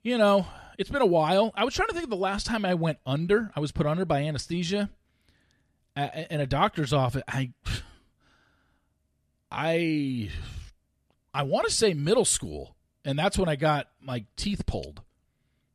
you know, it's been a while. I was trying to think of the last time I went under. I was put under by anesthesia in a doctor's office. I I I want to say middle school. And that's when I got my teeth pulled.